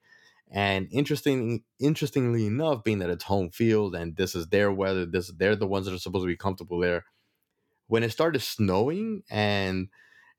and interesting, interestingly enough, being that it's home field and this is their weather, this they're the ones that are supposed to be comfortable there when it started snowing and